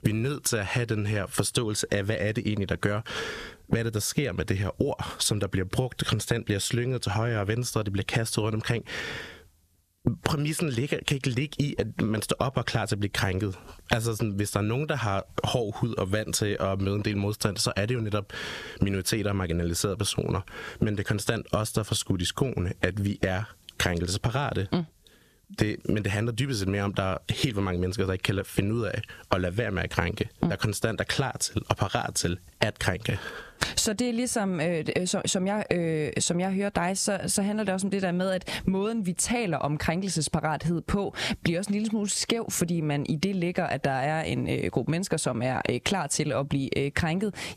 vi er nødt til at have den her forståelse af, hvad er det egentlig, der gør? Hvad er det, der sker med det her ord, som der bliver brugt konstant, bliver slynget til højre og venstre, og det bliver kastet rundt omkring? Præmissen ligger, kan ikke ligge i, at man står op og er klar til at blive krænket. Altså sådan, hvis der er nogen, der har hård hud og vand til at møde en del modstand, så er det jo netop minoriteter og marginaliserede personer. Men det er konstant os, der får skudt i skoene, at vi er krænkelseparate. Mm. Det, men det handler dybest set mere om, at der er helt hvor mange mennesker, der ikke kan finde ud af at lade være med at krænke. Mm. Der er konstant er klar til og parat til at krænke. Så det er ligesom, øh, så, som, jeg, øh, som jeg hører dig, så, så handler det også om det der med, at måden vi taler om krænkelsesparathed på, bliver også en lille smule skæv, fordi man i det ligger, at der er en øh, gruppe mennesker, som er øh, klar til at blive øh, krænket,